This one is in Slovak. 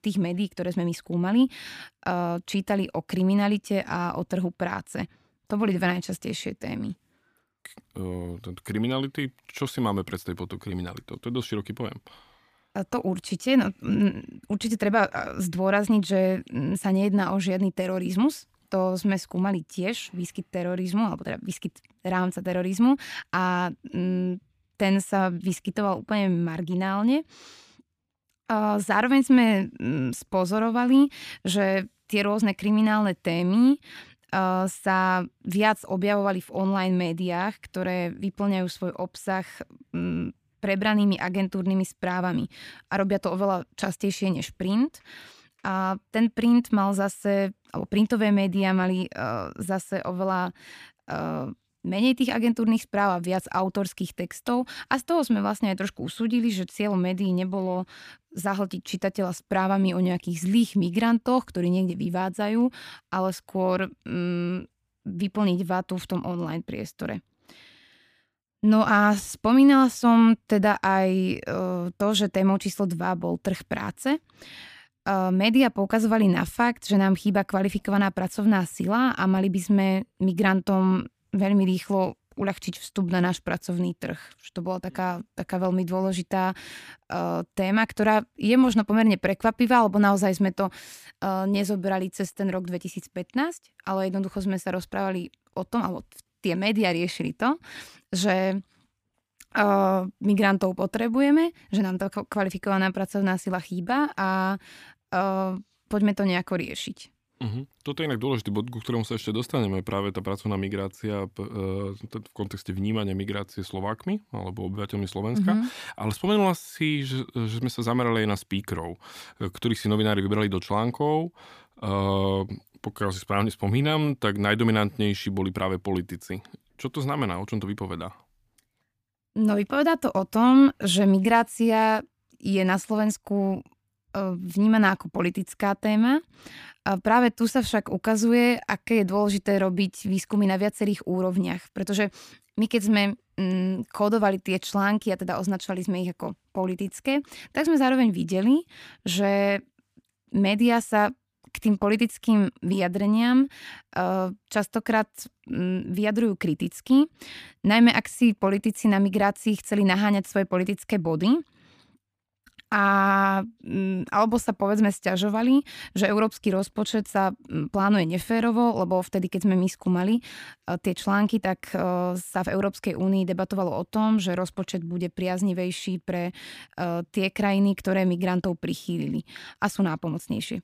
tých médií, ktoré sme my skúmali, uh, čítali o kriminalite a o trhu práce. To boli dve najčastejšie témy. K, uh, kriminality. Čo si máme predstaviť pod tú kriminalitou? To je dosť široký pojem. A to určite. No, určite treba zdôrazniť, že sa nejedná o žiadny terorizmus. To sme skúmali tiež, výskyt terorizmu, alebo teda výskyt rámca terorizmu. A ten sa vyskytoval úplne marginálne. A zároveň sme spozorovali, že tie rôzne kriminálne témy, sa viac objavovali v online médiách, ktoré vyplňajú svoj obsah prebranými agentúrnymi správami a robia to oveľa častejšie než print. A ten print mal zase, alebo printové médiá mali zase oveľa... Menej tých agentúrnych správ a viac autorských textov. A z toho sme vlastne aj trošku usúdili, že cieľom médií nebolo zahltiť čitateľa správami o nejakých zlých migrantoch, ktorí niekde vyvádzajú, ale skôr mm, vyplniť vatu v tom online priestore. No a spomínala som teda aj to, že témou číslo 2 bol trh práce. Média poukazovali na fakt, že nám chýba kvalifikovaná pracovná sila a mali by sme migrantom veľmi rýchlo uľahčiť vstup na náš pracovný trh. Už to bola taká, taká veľmi dôležitá uh, téma, ktorá je možno pomerne prekvapivá, lebo naozaj sme to uh, nezobrali cez ten rok 2015, ale jednoducho sme sa rozprávali o tom, alebo tie médiá riešili to, že uh, migrantov potrebujeme, že nám tá kvalifikovaná pracovná sila chýba a uh, poďme to nejako riešiť. To je inak dôležitý bod, ku ktorému sa ešte dostaneme, je práve tá pracovná migrácia v kontexte vnímania migrácie Slovákmi alebo obyvateľmi Slovenska. Uhum. Ale spomenula si, že sme sa zamerali aj na speakerov, ktorých si novinári vybrali do článkov. Uh, pokiaľ si správne spomínam, tak najdominantnejší boli práve politici. Čo to znamená? O čom to vypoveda? No vypoveda to o tom, že migrácia je na Slovensku vnímaná ako politická téma. Práve tu sa však ukazuje, aké je dôležité robiť výskumy na viacerých úrovniach. Pretože my, keď sme kódovali tie články a teda označovali sme ich ako politické, tak sme zároveň videli, že médiá sa k tým politickým vyjadreniam častokrát vyjadrujú kriticky. Najmä, ak si politici na migrácii chceli naháňať svoje politické body, a, alebo sa povedzme stiažovali, že európsky rozpočet sa plánuje neférovo, lebo vtedy, keď sme my skúmali tie články, tak sa v Európskej únii debatovalo o tom, že rozpočet bude priaznivejší pre tie krajiny, ktoré migrantov prichýlili a sú nápomocnejšie.